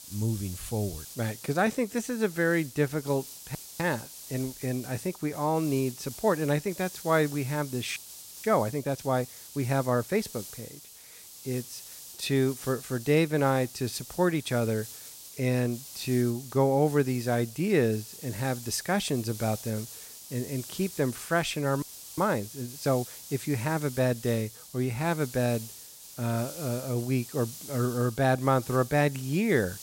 Moving forward. Right, because I think this is a very difficult path and, and I think we all need support. And I think that's why we have this show. I think that's why we have our Facebook page. It's to for, for Dave and I to support each other and to go over these ideas and have discussions about them and, and keep them fresh in our minds. So if you have a bad day or you have a bad uh, a, a week or, or, or a bad month or a bad year,